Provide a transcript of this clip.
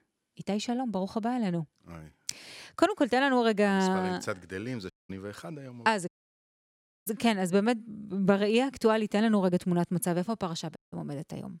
איתי שלום, ברוך הבאה אלינו. היי. קודם כל, תן לנו רגע... המספרים קצת גדלים, זה 81 היום. אה, זה אז כן, אז באמת, בראי האקטואלי, תן לנו רגע תמונת מצב, איפה הפרשה בעצם עומדת היום?